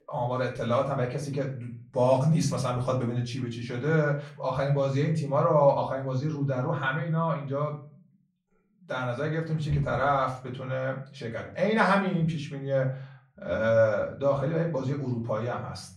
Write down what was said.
آمار اطلاعات هم برای کسی که باغ نیست مثلا میخواد ببینه چی به چی شده آخرین بازی ها این تیم‌ها رو آخرین بازی رو در رو همه اینا اینجا در نظر گرفتم میشه که طرف بتونه شرکت عین همین پیش داخلی برای بازی اروپایی هم هست